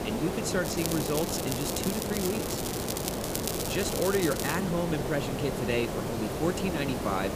and you could start seeing results in just two to three weeks. Just order your at home impression kit today for only